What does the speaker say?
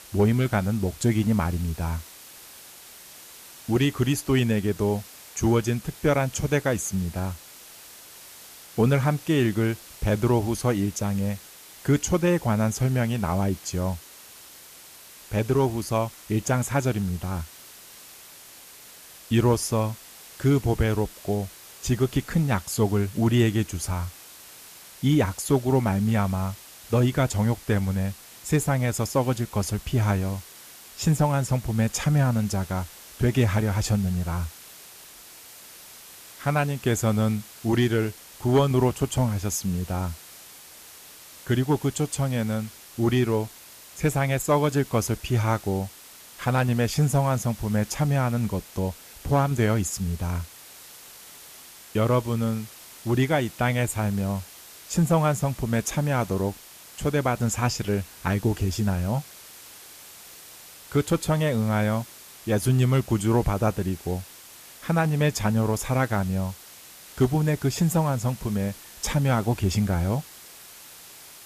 모임을 가는 목적이니 말입니다. 우리 그리스도인에게도 주어진 특별한 초대가 있습니다. 오늘 함께 읽을 베드로 후서 1장에 그 초대에 관한 설명이 나와 있지요. 베드로 후서 1장 4절입니다. 이로써 그 보배롭고 지극히 큰 약속을 우리에게 주사. 이 약속으로 말미암아 너희가 정욕 때문에 세상에서 썩어질 것을 피하여 신성한 성품에 참여하는 자가 되게 하려 하셨느니라. 하나님께서는 우리를 구원으로 초청하셨습니다. 그리고 그 초청에는 우리로 세상에 썩어질 것을 피하고 하나님의 신성한 성품에 참여하는 것도 포함되어 있습니다. 여러분은 우리가 이 땅에 살며 신성한 성품에 참여하도록 초대받은 사실을 알고 계시나요? 그 초청에 응하여 예수님을 구주로 받아들이고 하나님의 자녀로 살아가며 그분의 그 신성한 성품에 참여하고 계신가요?